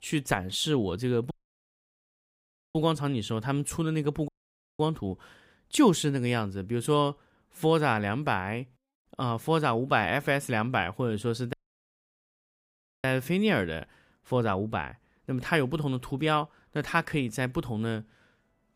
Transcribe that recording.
去展示我这个布光场景的时候，他们出的那个布光图，就是那个样子。比如说 f o r z a 两百、呃、啊 f o r z a 五百，FS 两百，或者说是带菲涅尔的 f o r z a 五百，那么它有不同的图标，那它可以在不同的